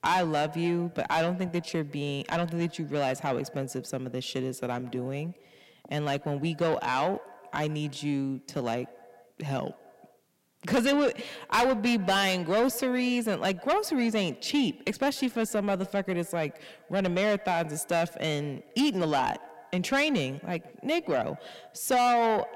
I love you, but I don't think that you're being, I don't think that you realize how expensive some of this shit is that I'm doing. And like when we go out, I need you to like help. Cuz it would I would be buying groceries and like groceries ain't cheap, especially for some motherfucker that's like running marathons and stuff and eating a lot." and training like Negro. So